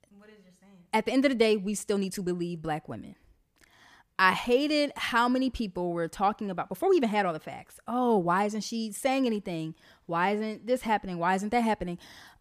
at the end of the day we still need to believe black women i hated how many people were talking about before we even had all the facts oh why isn't she saying anything why isn't this happening why isn't that happening